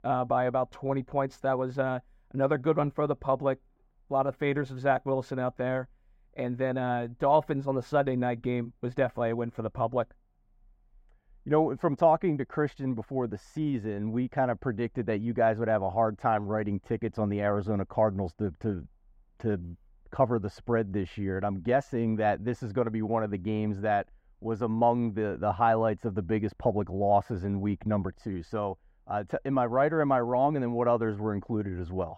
uh, by about 20 points. That was. Uh, Another good one for the public. A lot of faders of Zach Wilson out there, and then uh, Dolphins on the Sunday night game was definitely a win for the public. You know, from talking to Christian before the season, we kind of predicted that you guys would have a hard time writing tickets on the Arizona Cardinals to to, to cover the spread this year, and I'm guessing that this is going to be one of the games that was among the the highlights of the biggest public losses in week number two. So. Uh, t- am I right or am I wrong? And then what others were included as well?